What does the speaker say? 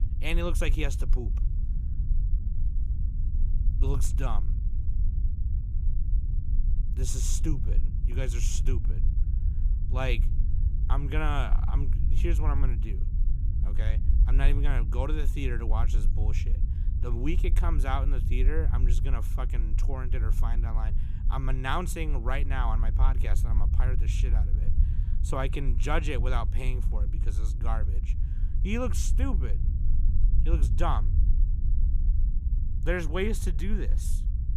and he looks like he has to poop. It looks dumb. This is stupid. You guys are stupid. Like, I'm gonna. I'm. Here's what I'm gonna do. Okay. I'm not even gonna go to the theater to watch this bullshit. The week it comes out in the theater, I'm just gonna fucking torrent it or find it online. I'm announcing right now on my podcast that I'm gonna pirate the shit out of it, so I can judge it without paying for it because it's garbage. He looks stupid. He looks dumb. There's ways to do this.